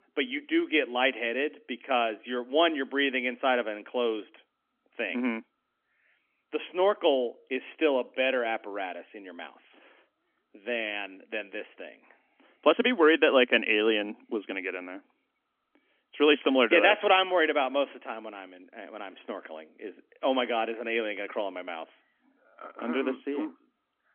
But you do get lightheaded because you're one. You're breathing inside of an enclosed thing. Mm -hmm. The snorkel is still a better apparatus in your mouth than than this thing. Plus, I'd be worried that like an alien was going to get in there. It's really similar to that. Yeah, that's what I'm worried about most of the time when I'm in when I'm snorkeling. Is oh my god, is an alien going to crawl in my mouth under the sea?